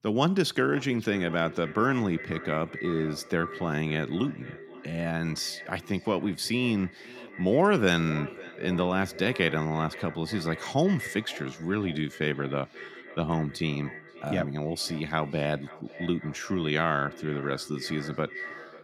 The one discouraging thing about the Burnley pickup is they're playing at Luton. And I think what we've seen more than in the last decade and the last couple of seasons, like home fixtures really do favor the, the home team. Uh, yeah, I mean, we'll see how bad L- Luton truly are through the rest of the season. But